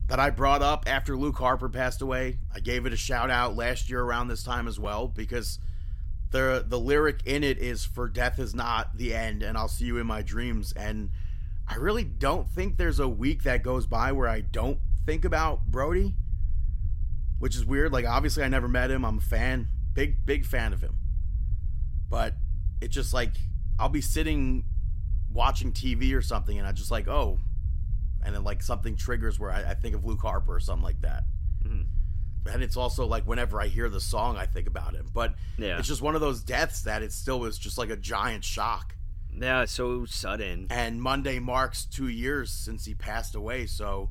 that I brought up after Luke Harper passed away. I gave it a shout out last year around this time as well because. The, the lyric in it is for death is not the end and i'll see you in my dreams and i really don't think there's a week that goes by where i don't think about brody which is weird like obviously i never met him i'm a fan big big fan of him but it's just like i'll be sitting watching tv or something and i just like oh and then like something triggers where i, I think of luke harper or something like that Mm-hmm and it's also like whenever i hear the song i think about him but yeah. it's just one of those deaths that it still was just like a giant shock yeah it's so sudden and monday marks 2 years since he passed away so